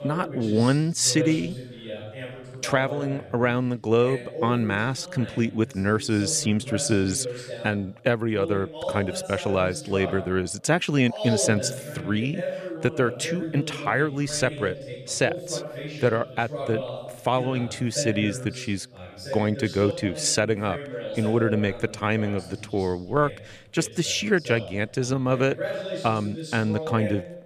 not one city traveling around the globe en masse complete with nurses, seamstresses, and every other kind of specialized labor there is. it's actually, in, in a sense, three. that there are two entirely separate sets that are at the following two cities that she's going to go to setting up in order to make the timing of the tour work. just the sheer gigantism of it um, and the kind of